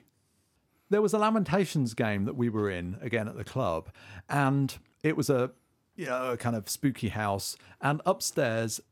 There was a Lamentations game that we were in again at the club, and it was a, you know, a kind of spooky house. And upstairs,